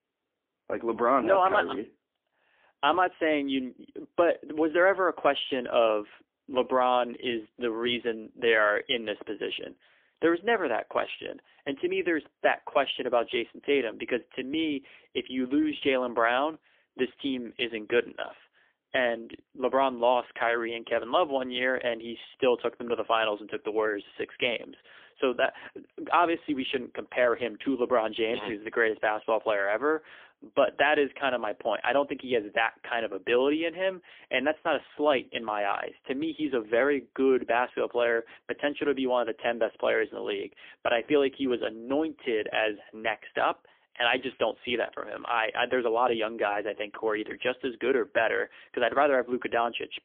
Like LeBron had no, I'm Kyrie. Not, I'm not saying you but was there ever a question of LeBron is the reason they are in this position? There was never that question. And to me, there's that question about Jason Tatum, because to me, if you lose Jalen Brown, this team isn't good enough and LeBron lost Kyrie and Kevin Love one year and he still took them to the finals and took the Warriors six games. So that obviously we shouldn't compare him to LeBron James mm-hmm. who is the greatest basketball player ever, but that is kind of my point. I don't think he has that kind of ability in him and that's not a slight in my eyes. To me he's a very good basketball player, potential to be one of the 10 best players in the league, but I feel like he was anointed as next up and i just don't see that from him. I, I there's a lot of young guys i think who are either just as good or better cuz i'd rather have luka doncic